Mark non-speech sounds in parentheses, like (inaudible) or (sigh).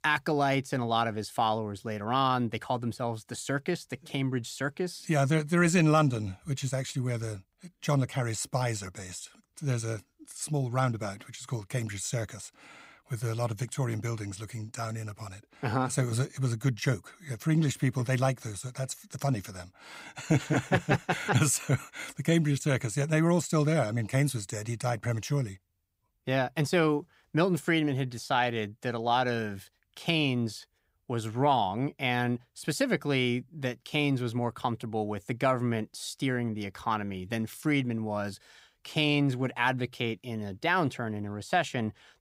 acolytes and a lot of his followers later on they called themselves the circus the cambridge circus yeah there, there is in london which is actually where the john mccarrie spies are based there's a small roundabout which is called cambridge circus with a lot of Victorian buildings looking down in upon it. Uh-huh. So it was, a, it was a good joke. Yeah, for English people, they like those. So that's funny for them. (laughs) (laughs) so, the Cambridge Circus, yeah, they were all still there. I mean, Keynes was dead. He died prematurely. Yeah. And so Milton Friedman had decided that a lot of Keynes was wrong, and specifically that Keynes was more comfortable with the government steering the economy than Friedman was. Keynes would advocate in a downturn, in a recession,